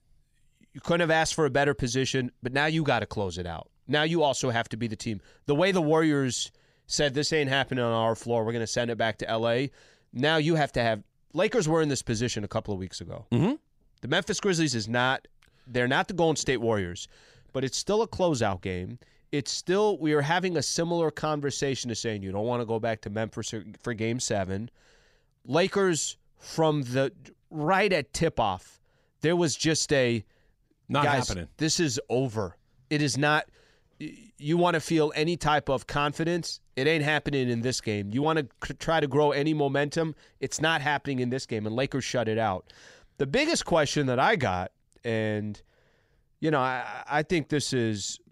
you couldn't have asked for a better position, but now you got to close it out. Now you also have to be the team. The way the Warriors said, this ain't happening on our floor, we're going to send it back to LA. Now you have to have. Lakers were in this position a couple of weeks ago. Mm-hmm. The Memphis Grizzlies is not, they're not the Golden State Warriors, but it's still a closeout game. It's still, we are having a similar conversation to saying, you don't want to go back to Memphis for game seven. Lakers, from the right at tip off, there was just a not Guys, happening. This is over. It is not. You want to feel any type of confidence? It ain't happening in this game. You want to try to grow any momentum? It's not happening in this game. And Lakers shut it out. The biggest question that I got, and you know, I, I think this is